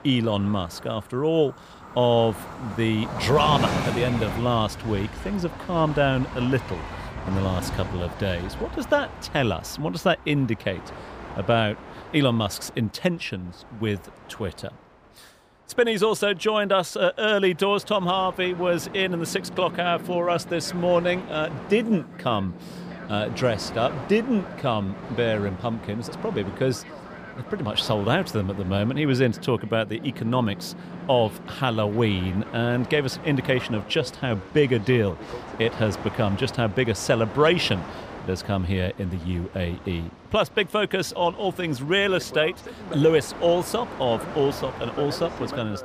Elon Musk. After all, of the drama at the end of last week. Things have calmed down a little in the last couple of days. What does that tell us? What does that indicate about Elon Musk's intentions with Twitter? Spinneys also joined us at early doors. Tom Harvey was in in the six o'clock hour for us this morning. Uh, didn't come uh, dressed up, didn't come bearing pumpkins. That's probably because They've pretty much sold out to them at the moment. He was in to talk about the economics of Halloween and gave us an indication of just how big a deal. It has become just how big a celebration it has come here in the UAE. Plus, big focus on all things real estate. Lewis Alsop of Alsop and Alsop was going